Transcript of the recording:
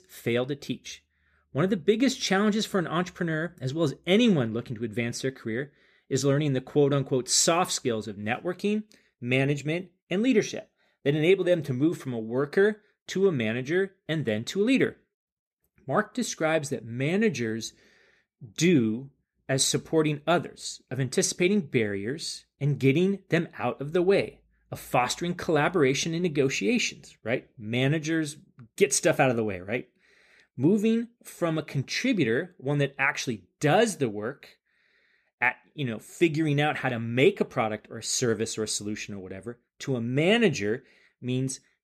fail to teach. One of the biggest challenges for an entrepreneur, as well as anyone looking to advance their career is learning the quote unquote soft skills of networking, management and leadership that enable them to move from a worker to a manager and then to a leader. Mark describes that managers do as supporting others of anticipating barriers and getting them out of the way of fostering collaboration and negotiations, right? Managers get stuff out of the way, right? moving from a contributor one that actually does the work at you know figuring out how to make a product or a service or a solution or whatever to a manager means